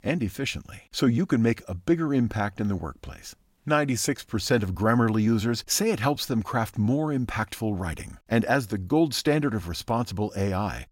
and efficiently so you can make a bigger impact in the workplace. 96% of Grammarly users say it helps them craft more impactful writing. And as the gold standard of responsible AI,